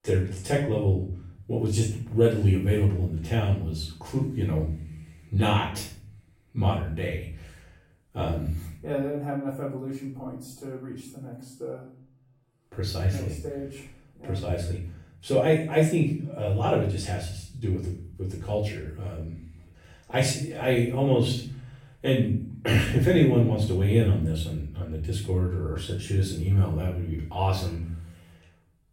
their tech level, what was just readily available in the town was, you know, not modern day. Um, yeah, they didn't have enough evolution points to reach the next uh precisely next stage. Yeah. Precisely. So I I think a lot of it just has to do with the with the culture. Um, I I almost and. If anyone wants to weigh in on this on on the discord or, or shoot us an email that would be awesome.